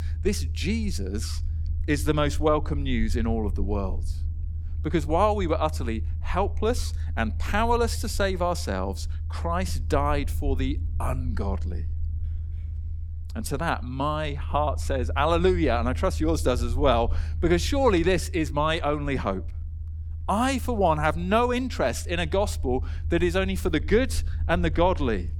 this Jesus. Is the most welcome news in all of the world. Because while we were utterly helpless and powerless to save ourselves, Christ died for the ungodly. And to that, my heart says, Hallelujah, and I trust yours does as well, because surely this is my only hope. I, for one, have no interest in a gospel that is only for the good and the godly.